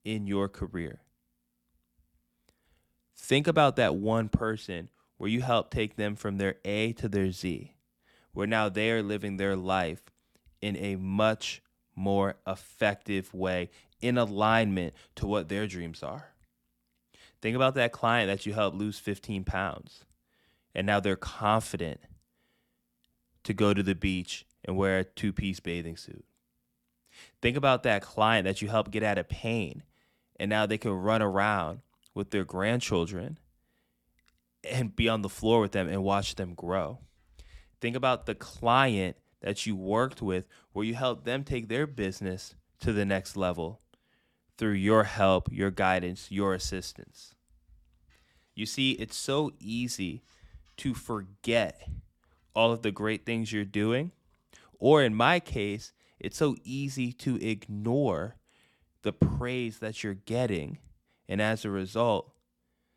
in your career. Think about that one person where you help take them from their A to their Z, where now they are living their life in a much more effective way in alignment to what their dreams are. Think about that client that you helped lose 15 pounds and now they're confident to go to the beach and wear a two piece bathing suit. Think about that client that you helped get out of pain and now they can run around. With their grandchildren and be on the floor with them and watch them grow. Think about the client that you worked with where you helped them take their business to the next level through your help, your guidance, your assistance. You see, it's so easy to forget all of the great things you're doing. Or in my case, it's so easy to ignore the praise that you're getting and as a result